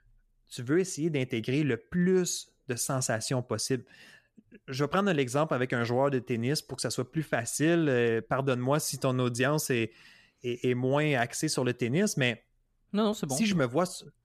tu veux essayer d'intégrer le plus. De sensations possibles. Je vais prendre l'exemple avec un joueur de tennis pour que ça soit plus facile. Pardonne-moi si ton audience est, est, est moins axée sur le tennis, mais non, non, c'est bon. si, je me vois,